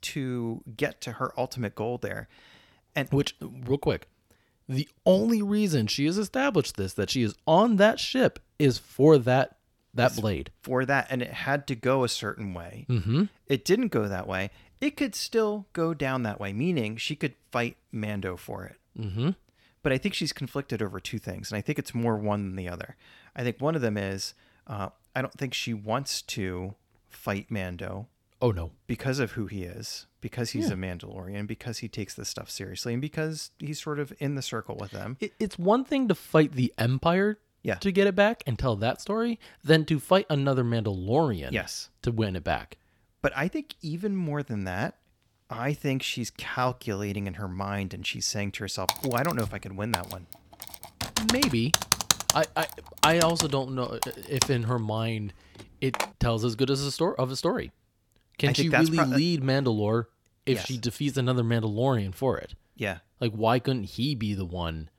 to get to her ultimate goal there and which real quick the only reason she has established this that she is on that ship is for that that blade for that and it had to go a certain way mm-hmm. it didn't go that way it could still go down that way, meaning she could fight Mando for it. Mm-hmm. But I think she's conflicted over two things. And I think it's more one than the other. I think one of them is uh, I don't think she wants to fight Mando. Oh, no. Because of who he is, because he's yeah. a Mandalorian, because he takes this stuff seriously, and because he's sort of in the circle with them. It, it's one thing to fight the Empire yeah. to get it back and tell that story, than to fight another Mandalorian yes. to win it back. But I think even more than that, I think she's calculating in her mind and she's saying to herself, well, I don't know if I can win that one. Maybe. I, I I also don't know if in her mind it tells as good as a story, of a story. Can she really pro- lead Mandalore if yes. she defeats another Mandalorian for it? Yeah. Like, why couldn't he be the one